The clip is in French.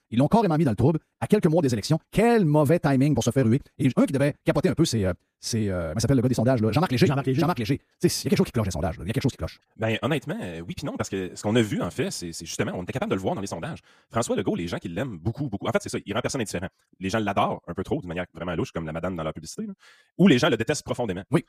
ils l'ont carrément mis dans le trouble, à quelques mois des élections, quel mauvais timing pour se faire ruer. Et un qui devait capoter un peu, c'est... Euh, c'est... moi euh, il ben, s'appelle le gars des sondages, là? Jean-Marc Léger. Jean-Marc Léger. Jean-Marc Léger. il y a quelque chose qui cloche dans les sondages. Il y a quelque chose qui cloche. Bien, honnêtement, oui puis non. Parce que ce qu'on a vu, en fait, c'est, c'est justement... On était capable de le voir dans les sondages. François Legault, les gens qui l'aiment beaucoup, beaucoup... En fait, c'est ça. Il rend personne indifférent. Les gens l'adorent un peu trop, d'une manière vraiment louche, comme la madame dans leur publicité. Ou les gens le détestent profondément. Oui.